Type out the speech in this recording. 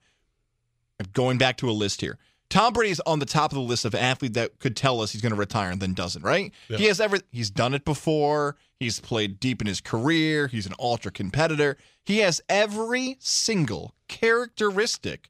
going back to a list here. Tom Brady's on the top of the list of athletes that could tell us he's going to retire and then doesn't, right? Yeah. He has ever he's done it before, he's played deep in his career, he's an ultra competitor. He has every single characteristic